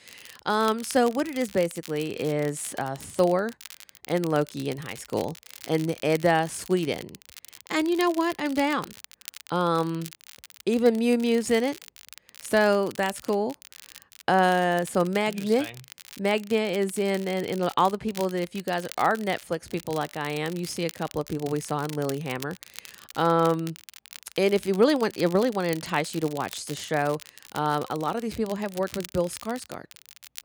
Um, so what it is basically is, uh, Thor and Loki in high school and Edda, Sweden. And you know what? I'm down. Um, even Mew Mew's in it. So that's cool. Uh, so magnet magnet is in, in, in all the people that if you guys are, are Netflix people, like I am, you see a couple of people we saw in Lily hammer. Um, and if you really want you really want to entice you to watch the show, um, a lot of these people have worked with Bill Skarsgård.